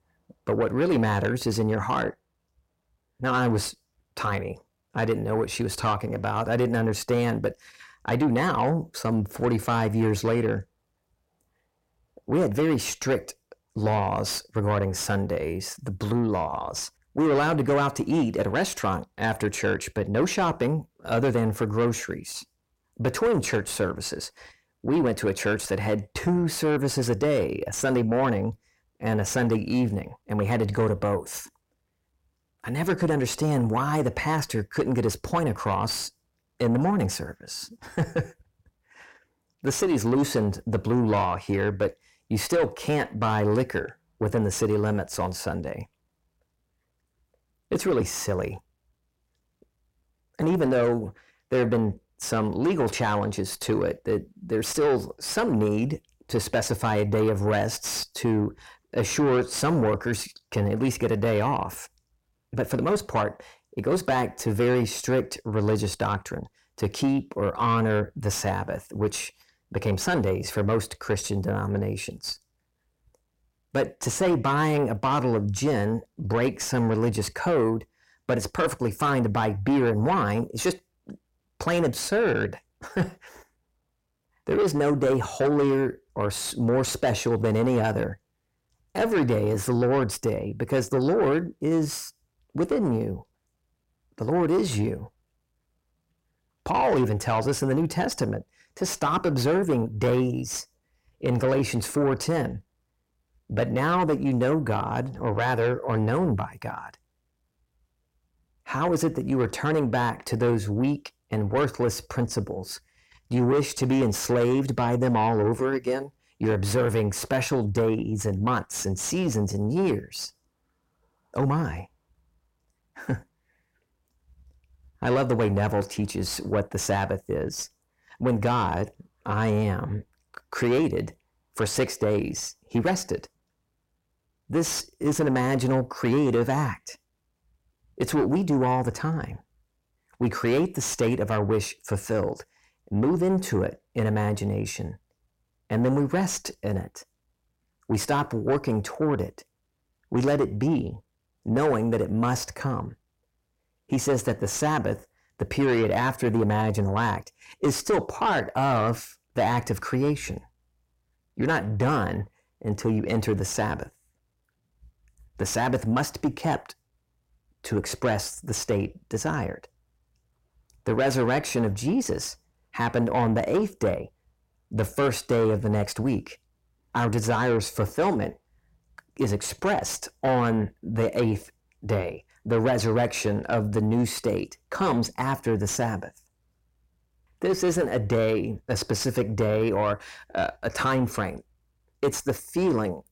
But what really matters is in your heart. Now, I was tiny. I didn't know what she was talking about. I didn't understand, but I do now, some 45 years later. We had very strict laws regarding Sundays, the blue laws. We were allowed to go out to eat at a restaurant after church, but no shopping other than for groceries. Between church services, we went to a church that had two services a day, a Sunday morning. And a Sunday evening, and we had to go to both. I never could understand why the pastor couldn't get his point across in the morning service. the city's loosened the blue law here, but you still can't buy liquor within the city limits on Sunday. It's really silly. And even though there have been some legal challenges to it, that there's still some need to specify a day of rests to assure some workers can at least get a day off but for the most part it goes back to very strict religious doctrine to keep or honor the sabbath which became sundays for most christian denominations. but to say buying a bottle of gin breaks some religious code but it's perfectly fine to buy beer and wine is just plain absurd there is no day holier or more special than any other. Every day is the Lord's day because the Lord is within you. The Lord is you. Paul even tells us in the New Testament to stop observing days in Galatians 4:10. But now that you know God, or rather are known by God, how is it that you are turning back to those weak and worthless principles? Do you wish to be enslaved by them all over again? You're observing special days and months and seasons and years. Oh my. I love the way Neville teaches what the Sabbath is. When God, I am, created for six days, he rested. This is an imaginal creative act. It's what we do all the time. We create the state of our wish fulfilled, move into it in imagination. And then we rest in it. We stop working toward it. We let it be, knowing that it must come. He says that the Sabbath, the period after the imaginal act, is still part of the act of creation. You're not done until you enter the Sabbath. The Sabbath must be kept to express the state desired. The resurrection of Jesus happened on the eighth day. The first day of the next week. Our desire's fulfillment is expressed on the eighth day. The resurrection of the new state comes after the Sabbath. This isn't a day, a specific day, or a, a time frame. It's the feeling